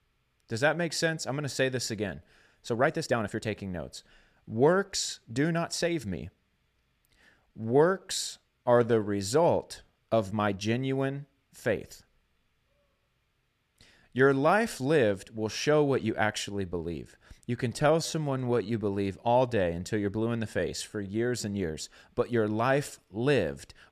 does that make sense i'm going to say this again so write this down if you're taking notes works do not save me works are the result of my genuine faith your life lived will show what you actually believe. You can tell someone what you believe all day until you're blue in the face for years and years, but your life lived,